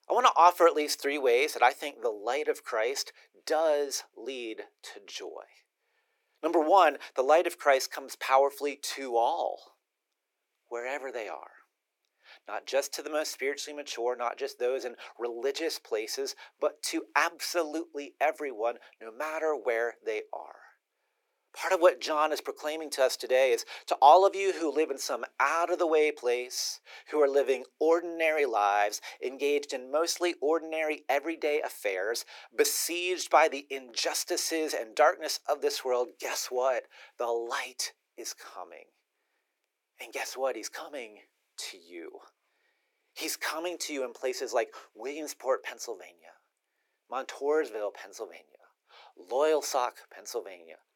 I want to offer at least three ways that I think the light of Christ does lead to joy. Number one, the light of Christ comes powerfully to all, wherever they are. Not just to the most spiritually mature, not just those in religious places, but to absolutely everyone, no matter where they are. Part of what John is proclaiming to us today is to all of you who live in some out of the way place, who are living ordinary lives, engaged in mostly ordinary everyday affairs, besieged by the injustices and darkness of this world, guess what? The light is coming. And guess what? He's coming to you. He's coming to you in places like Williamsport, Pennsylvania, Montoursville, Pennsylvania, Loyal Sock, Pennsylvania,